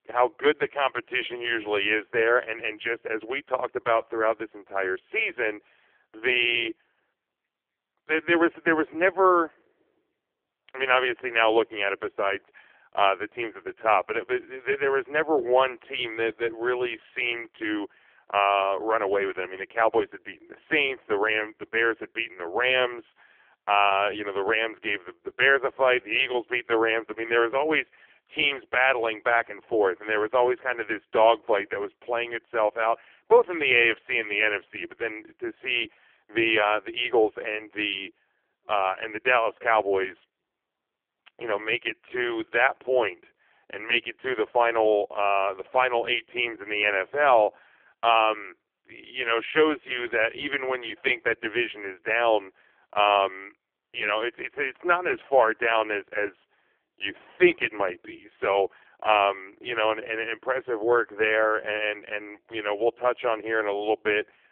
how good the competition usually is there. And, and just as we talked about throughout this entire season, the, the there was there was never, I mean, obviously now looking at it, besides. Uh, the teams at the top but, it, but there was never one team that, that really seemed to uh, run away with it i mean the cowboys had beaten the saints the ram the bears had beaten the rams uh you know the rams gave the, the bears a fight the eagles beat the rams i mean there was always teams battling back and forth and there was always kind of this dogfight that was playing itself out both in the afc and the nfc but then to see the uh, the eagles and the uh, and the dallas cowboys you know, make it to that point and make it to the final, uh, the final eight teams in the NFL. Um, you know, shows you that even when you think that division is down, um, you know, it's it's it's not as far down as as you think it might be. So, um, you know, an, an impressive work there, and, and and you know, we'll touch on here in a little bit